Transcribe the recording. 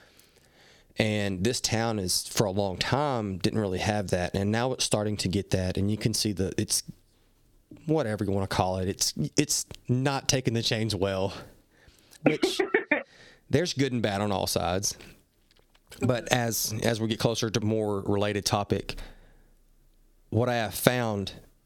and this town is for a long time didn't really have that, and now it's starting to get that, and you can see that it's. Whatever you want to call it, it's it's not taking the change well. Which there's good and bad on all sides. But as as we get closer to more related topic, what I have found